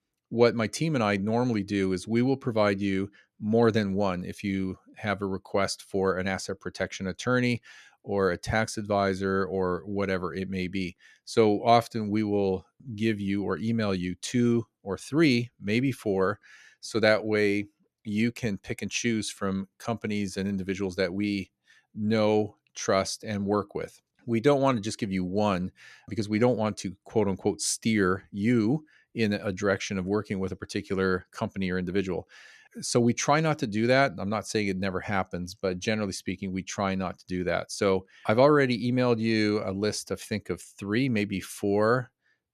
what my team and I normally do is we will provide you more than one if you have a request for an asset protection attorney or a tax advisor or whatever it may be. So often we will give you or email you two or three, maybe four, so that way you can pick and choose from companies and individuals that we know, trust, and work with. We don't want to just give you one because we don't want to quote unquote steer you in a direction of working with a particular company or individual. So we try not to do that. I'm not saying it never happens, but generally speaking we try not to do that. So I've already emailed you a list of I think of 3 maybe 4